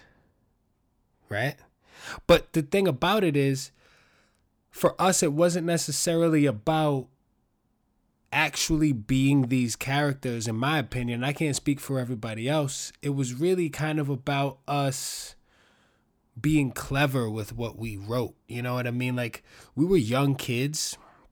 right? But the thing about it is, for us, it wasn't necessarily about actually being these characters. In my opinion, I can't speak for everybody else. It was really kind of about us. Being clever with what we wrote, you know what I mean? Like, we were young kids,